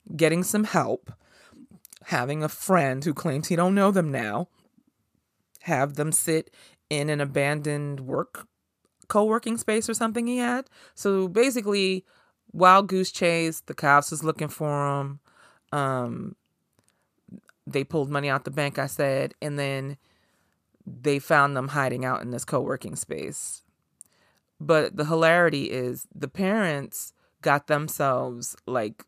getting some help having a friend who claims he don't know them now have them sit in an abandoned work co-working space or something he had so basically wild goose chase the cops was looking for them um, they pulled money out the bank i said and then they found them hiding out in this co-working space but the hilarity is the parents got themselves like